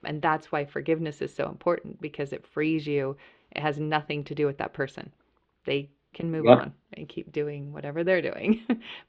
And that's why forgiveness is so important because it frees you it has nothing to do with that person. They can move yep. on and keep doing whatever they're doing,